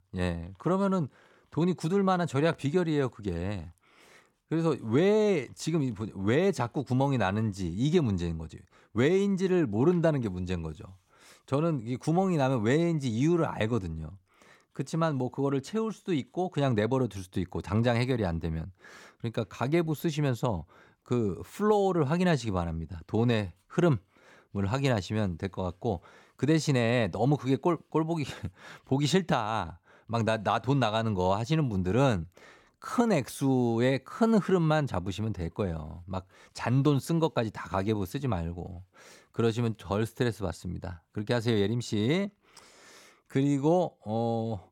예. 그러면은 돈이 굳을 만한 절약 비결이에요, 그게. 그래서 왜, 지금, 왜 자꾸 구멍이 나는지 이게 문제인 거지. 왜인지를 모른다는 게 문제인 거죠. 저는 이 구멍이 나면 왜인지 이유를 알거든요. 그렇지만 뭐, 그거를 채울 수도 있고 그냥 내버려 둘 수도 있고 당장 해결이 안 되면. 그러니까 가계부 쓰시면서 그 플로우를 확인하시기 바랍니다. 돈의 흐름을 확인하시면 될것 같고 그 대신에 너무 그게 꼴, 꼴 보기 보기 싫다 막나돈 나 나가는 거 하시는 분들은 큰 액수의 큰 흐름만 잡으시면 될 거예요. 막 잔돈 쓴 것까지 다 가계부 쓰지 말고 그러시면 덜 스트레스 받습니다. 그렇게 하세요, 예림 씨. 그리고 어